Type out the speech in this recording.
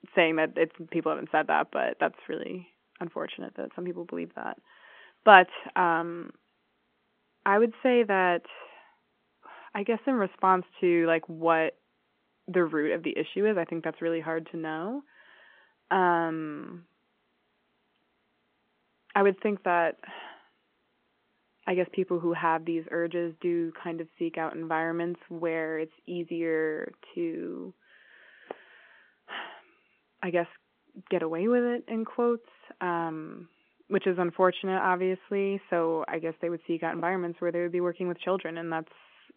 saying that it's, people haven't said that, but that's really unfortunate that some people believe that. But um, I would say that, I guess, in response to like what the root of the issue is, I think that's really hard to know. Um, I would think that i guess people who have these urges do kind of seek out environments where it's easier to i guess get away with it in quotes um, which is unfortunate obviously so i guess they would seek out environments where they would be working with children and that's